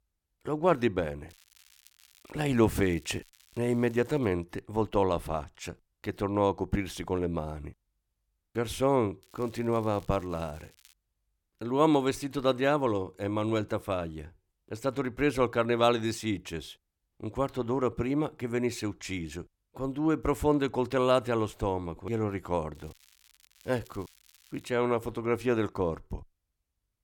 Lo guardi bene. Lei lo fece e immediatamente voltò la faccia, che tornò a coprirsi con le mani. Garçon continuava a parlare. L'uomo vestito da diavolo è Manuel Tafaglia. È stato ripreso al carnevale di Sices, un quarto d'ora prima che venisse ucciso, con due profonde coltellate allo stomaco. Glielo ricordo. Ecco. Qui c'è una fotografia del corpo.